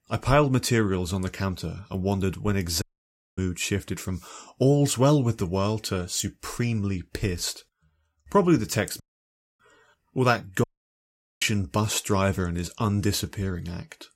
I piled materials on the counter and wondered when exactly mood shifted from all's well with the world to supremely pissed. Probably the text Or that goddamn magician bus driver and his undisappearing act.